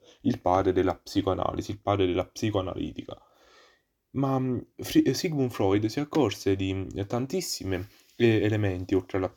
il padre della psicoanalisi, il padre della psicoanalitica ma Sigmund Freud si accorse di tantissimi elementi oltre alla